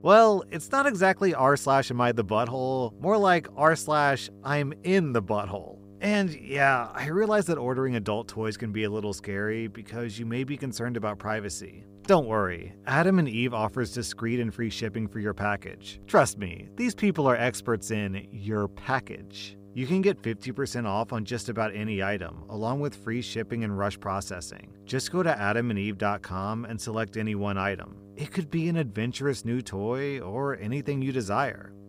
Well, it's not exactly r slash am I the butthole, more like r slash I'm in the butthole. And yeah, I realize that ordering adult toys can be a little scary because you may be concerned about privacy. Don't worry. Adam and Eve offers discreet and free shipping for your package. Trust me, these people are experts in your package. You can get 50% off on just about any item, along with free shipping and rush processing. Just go to adamandeve.com and select any one item. It could be an adventurous new toy or anything you desire.